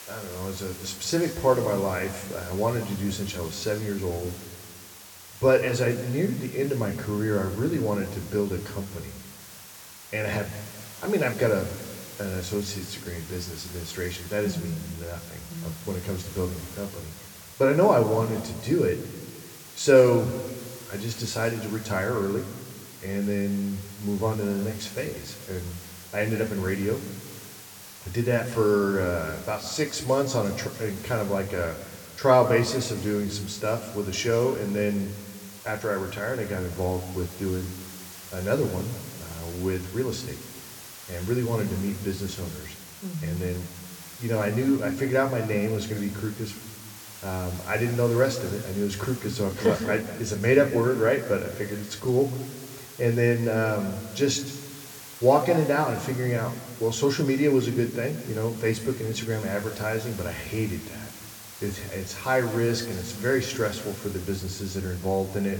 I don't know, it was a specific part of my life I wanted to do since I was seven years old. But as I neared the end of my career, I really wanted to build a company. And I have, I mean, I've got a, an associate's degree in business administration, but that mm-hmm. doesn't mean nothing yeah. when it comes to building a company. But I know I wanted to do it. So I just decided to retire early and then move on to the next phase. And I ended up in radio. I did that for uh, about six months on a tr- and kind of like a trial basis of doing some stuff with a show, and then after I retired, I got involved with doing another one uh, with real estate, and really wanted to meet business owners. Mm-hmm. And then, you know, I knew I figured out my name it was going to be Krucus. Um I didn't know the rest of it. I knew it was Krukus. so up. I, it's a made-up word, right? But I figured it's cool. And then um, just walking it down and figuring out. Well social media was a good thing, you know Facebook and Instagram advertising, but I hated that. It's, it's high risk and it's very stressful for the businesses that are involved in it